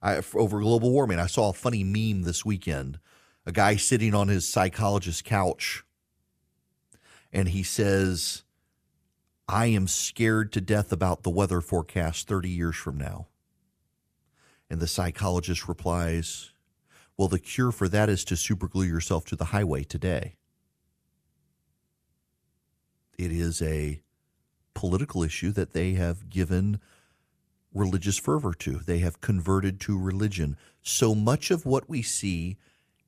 I, over global warming I saw a funny meme this weekend a guy sitting on his psychologist's couch and he says, i am scared to death about the weather forecast thirty years from now and the psychologist replies well the cure for that is to superglue yourself to the highway today. it is a political issue that they have given religious fervor to they have converted to religion so much of what we see